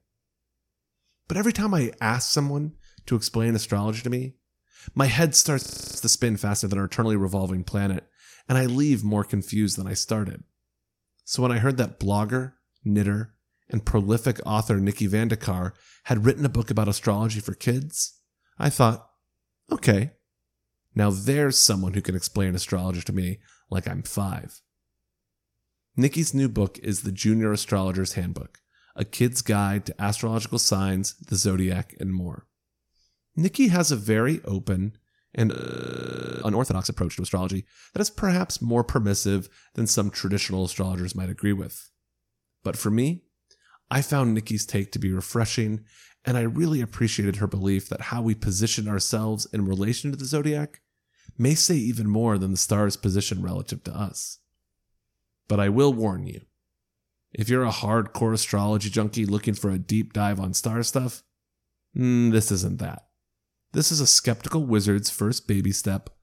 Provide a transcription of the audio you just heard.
But every time I ask someone to explain astrology to me, my head starts to spin faster than our eternally revolving planet, and I leave more confused than I started. So when I heard that blogger, knitter, and prolific author Nikki Vandekar had written a book about astrology for kids i thought okay now there's someone who can explain astrology to me like i'm 5 nikki's new book is the junior astrologer's handbook a kid's guide to astrological signs the zodiac and more nikki has a very open and unorthodox approach to astrology that is perhaps more permissive than some traditional astrologers might agree with but for me I found Nikki's take to be refreshing, and I really appreciated her belief that how we position ourselves in relation to the zodiac may say even more than the star's position relative to us. But I will warn you if you're a hardcore astrology junkie looking for a deep dive on star stuff, mm, this isn't that. This is a skeptical wizard's first baby step